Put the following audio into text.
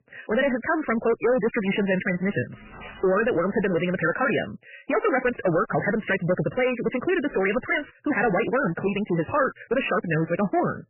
or that it had come from, quote, "ill distributions and transmissions. Or that worms had been living in the pericardium. He also referenced a work called Hebenstreit's Book of the Plague, which included the story of a prince who had a white worm cleaving to his heart with a sharp nose like a horn.